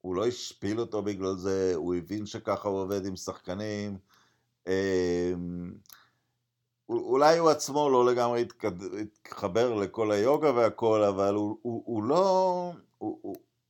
הוא לא השפיל אותו בגלל זה, הוא הבין שככה הוא עובד עם שחקנים. אה, אולי הוא עצמו לא לגמרי התכדר, התחבר לכל היוגה והכל, אבל הוא, הוא, הוא לא...